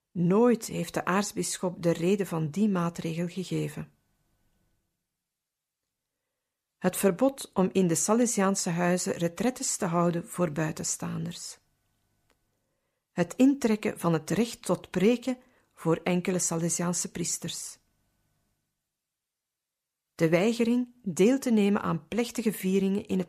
Nooit heeft de aartsbisschop de reden van die maatregel gegeven. Het verbod om in de Salesiaanse huizen retrettes te houden voor buitenstaanders. Het intrekken van het recht tot preken voor enkele Saldesiaanse priesters. De weigering deel te nemen aan plechtige vieringen in